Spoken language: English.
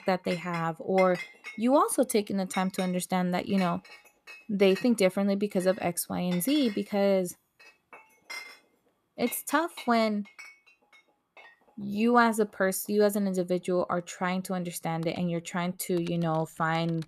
that they have or, you also taking the time to understand that, you know, they think differently because of X, Y, and Z, because it's tough when you as a person, you as an individual are trying to understand it and you're trying to, you know, find